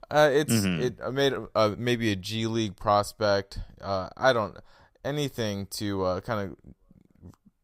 it's mm-hmm. it made, uh, maybe a G League prospect. Uh, I don't anything to uh, kind of